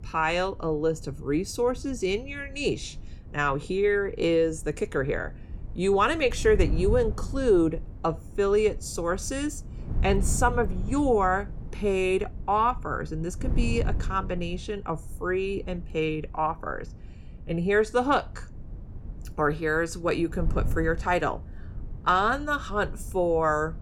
a list of resources in your niche. Now here is the kicker here. You want to make sure that you include affiliate sources and some of your Paid offers. And this can be a combination of free and paid offers. And here's the hook. Or here's what you can put for your title. On the hunt for